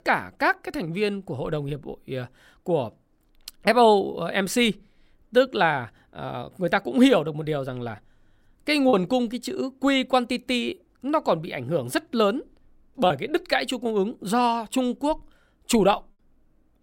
cả các cái thành viên của hội đồng hiệp hội của FOMC tức là người ta cũng hiểu được một điều rằng là cái nguồn cung cái chữ Q quantity nó còn bị ảnh hưởng rất lớn bởi cái đứt gãy chuỗi cung ứng do Trung Quốc chủ động.